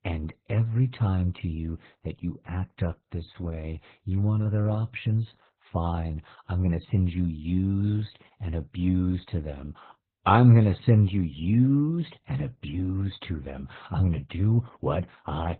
and every time to you that you act up this way. You want other options? Fine. I'm gonna send you used and abused to them. I'm going to send you used and abused to them. I'm going to do what I